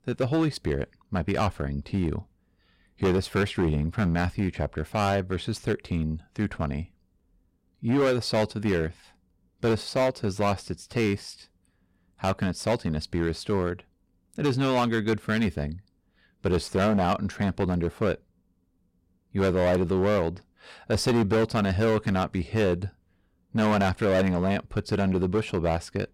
that the Holy Spirit might be offering to you. Hear this first reading from Matthew chapter 5, verses 13 through 20. You are the salt of the earth, but if salt has lost its taste, how can its saltiness be restored? It is no longer good for anything, but is thrown out and trampled underfoot. You are the light of the world. A city built on a hill cannot be hid. No one, after lighting a lamp, puts it under the bushel basket,